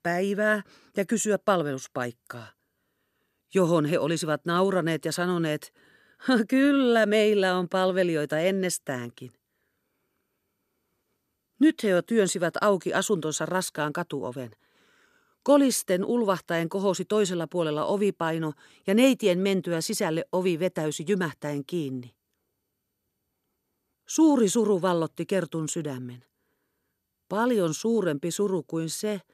päivää ja kysyä palveluspaikkaa johon he olisivat nauraneet ja sanoneet, kyllä meillä on palvelijoita ennestäänkin. Nyt he jo työnsivät auki asuntonsa raskaan katuoven. Kolisten ulvahtaen kohosi toisella puolella ovipaino ja neitien mentyä sisälle ovi vetäysi jymähtäen kiinni. Suuri suru vallotti kertun sydämen. Paljon suurempi suru kuin se,